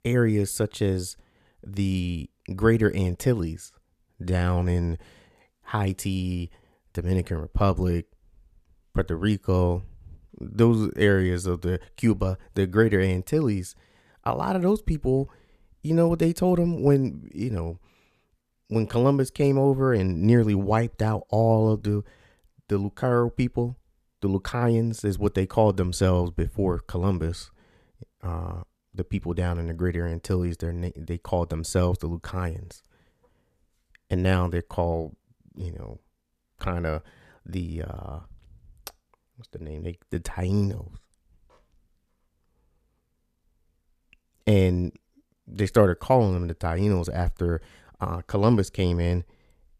areas such as the greater antilles down in haiti dominican republic puerto rico those areas of the cuba the greater antilles a lot of those people you know what they told them when you know when columbus came over and nearly wiped out all of the the lucaro people the lucayans is what they called themselves before columbus uh, the people down in the Greater Antilles they they called themselves the Lucayans and now they're called you know kind of the uh what's the name they, the Taínos and they started calling them the Taínos after uh Columbus came in